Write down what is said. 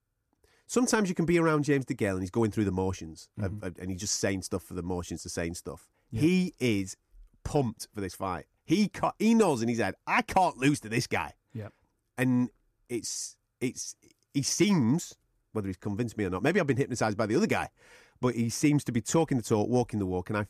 sometimes you can be around James DeGale and he's going through the motions mm-hmm. of, of, and he's just saying stuff for the motions to saying stuff. Yeah. He is pumped for this fight. He, ca- he knows in his head, I can't lose to this guy. Yep. And it's it's he seems, whether he's convinced me or not, maybe I've been hypnotized by the other guy, but he seems to be talking the talk, walking the walk. And I